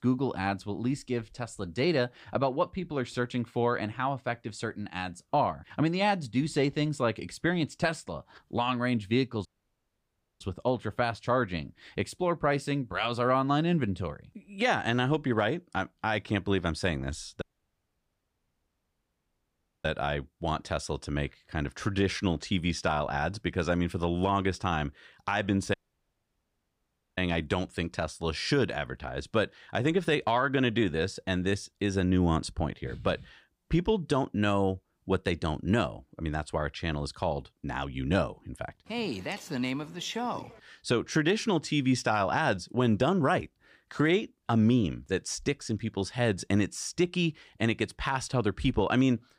Google ads will at least give Tesla data about what people are searching for and how effective certain ads are. I mean the ads do say things like experience Tesla long range vehicles with ultra fast charging. Explore pricing. Browse our online inventory. Yeah, and I hope you're right. I I can't believe I'm saying this that I. Want Tesla to make kind of traditional TV style ads because I mean, for the longest time, I've been saying I don't think Tesla should advertise. But I think if they are going to do this, and this is a nuanced point here, but people don't know what they don't know. I mean, that's why our channel is called Now You Know, in fact. Hey, that's the name of the show. So traditional TV style ads, when done right, create a meme that sticks in people's heads and it's sticky and it gets passed to other people. I mean,